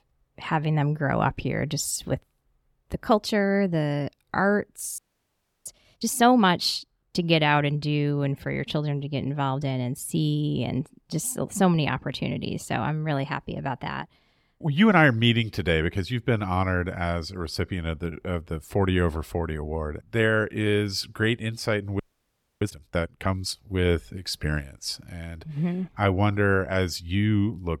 having them grow up here just with the culture, the arts, just so much to get out and do, and for your children to get involved in and see, and just so many opportunities. So I'm really happy about that. Well, you and I are meeting today because you've been honored as a recipient of the of the forty over forty award. There is great insight and wisdom that comes with experience. And mm-hmm. I wonder as you